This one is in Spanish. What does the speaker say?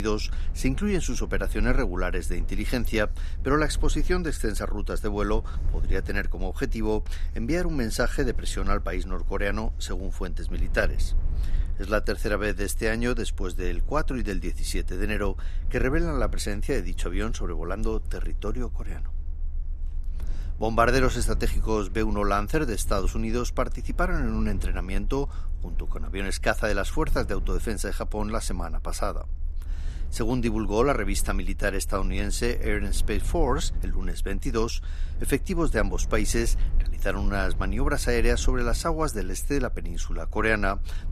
se incluye en sus operaciones regulares de inteligencia, pero la exposición de extensas rutas de vuelo podría tener como objetivo enviar un mensaje de presión al país norcoreano, según fuentes militares. Es la tercera vez de este año, después del 4 y del 17 de enero, que revelan la presencia de dicho avión sobrevolando territorio coreano. Bombarderos estratégicos B-1 Lancer de Estados Unidos participaron en un entrenamiento junto con aviones caza de las Fuerzas de Autodefensa de Japón la semana pasada. Según divulgó la revista militar estadounidense Air and Space Force el lunes 22, efectivos de ambos países realizaron unas maniobras aéreas sobre las aguas del este de la península coreana,